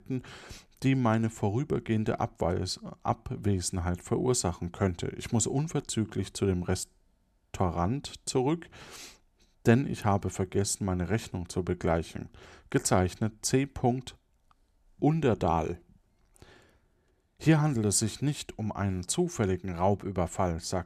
die meine vorübergehende Abweis- Abwesenheit verursachen könnte. Ich muss unverzüglich zu dem Restaurant zurück, denn ich habe vergessen, meine Rechnung zu begleichen. Gezeichnet C. Underdal. Hier handelt es sich nicht um einen zufälligen Raubüberfall,